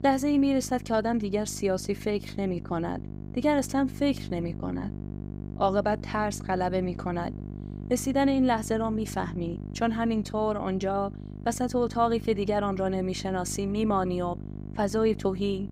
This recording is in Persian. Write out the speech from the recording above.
لحظه ای می رسد که آدم دیگر سیاسی فکر نمی کند. دیگر اصلا فکر نمی کند. آقابت ترس غلبه می کند. رسیدن این لحظه را می فهمی. چون همین طور آنجا وسط و اتاقی که دیگر آن را نمی شناسی می مانی و فضای توهی